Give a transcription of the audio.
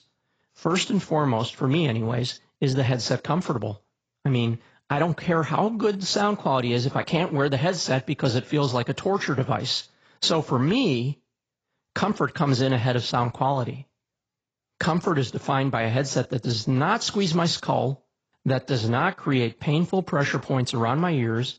First and foremost, for me, anyways, is the headset comfortable? I mean, I don't care how good the sound quality is if I can't wear the headset because it feels like a torture device. So for me, comfort comes in ahead of sound quality. Comfort is defined by a headset that does not squeeze my skull, that does not create painful pressure points around my ears.